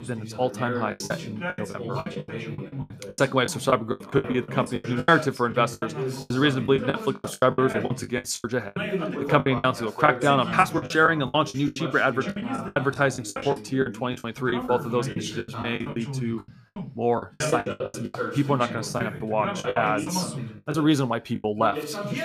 than its all time high set in November. Second wave, of subscriber growth could be the company's new narrative for investors. There's a reason to believe Netflix subscribers will once again surge ahead. The company announced it will crack down on password sharing and launch a new cheaper adver- advertising support tier in 2023. Both of those initiatives may lead to more signups. Yeah, people are not going to sign up to watch ads. That's a reason why people left.